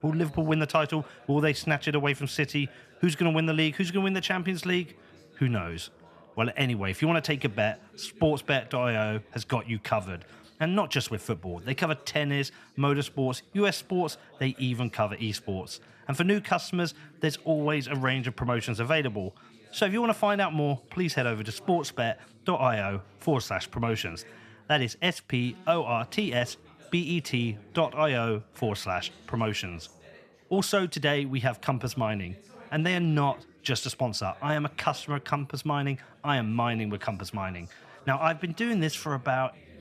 will liverpool win the title will they snatch it away from city who's going to win the league who's going to win the champions league who knows well, anyway, if you want to take a bet, sportsbet.io has got you covered. And not just with football, they cover tennis, motorsports, US sports, they even cover esports. And for new customers, there's always a range of promotions available. So if you want to find out more, please head over to sportsbet.io forward slash promotions. That is S P O R T S B E T dot I O forward slash promotions. Also, today we have Compass Mining, and they are not just a sponsor. I am a customer of Compass Mining. I am mining with Compass Mining. Now, I've been doing this for about,